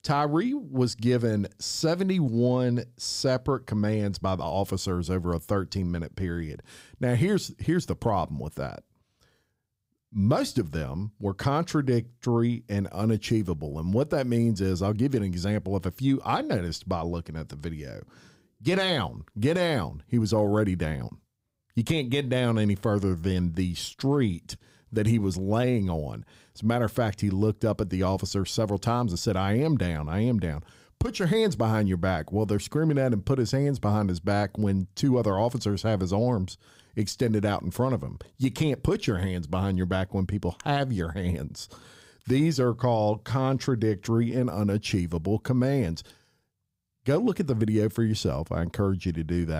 Tyree was given 71 separate commands by the officers over a 13 minute period. Now, here's, here's the problem with that. Most of them were contradictory and unachievable. And what that means is, I'll give you an example of a few I noticed by looking at the video. Get down, get down. He was already down. You can't get down any further than the street. That he was laying on. As a matter of fact, he looked up at the officer several times and said, I am down. I am down. Put your hands behind your back. Well, they're screaming at him, put his hands behind his back when two other officers have his arms extended out in front of him. You can't put your hands behind your back when people have your hands. These are called contradictory and unachievable commands. Go look at the video for yourself. I encourage you to do